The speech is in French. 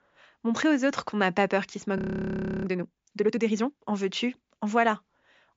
Montrer aux autres qu'on n'a pas peur qu'ils se moquent de nous. De l'autodérision, en veux-tu, en voilà.